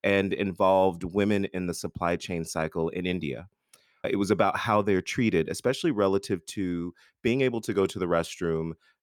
and involved women in the supply chain cycle in India. It was about how they're treated, especially relative to being able to go to the restroom,